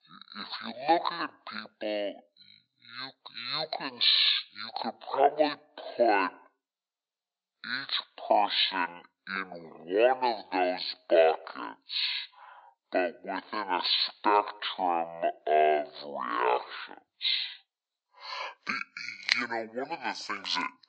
If you look at people, you you can you could probably put each person in one of those buckets, but within a spectrum of reactions the you know one of the things that,